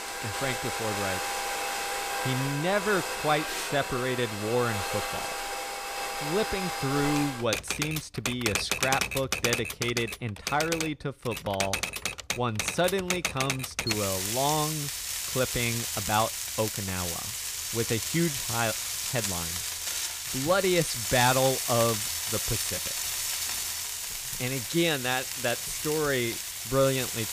And Frank DeFord writes, He never quite separated war and football. Flipping through what seems to be a scrapbook dedicated entirely to football, one suddenly comes to a long clipping about Okinawa with a huge high headline, Bloodiest Battle of the Pacific. And again, that, that story, brilliantly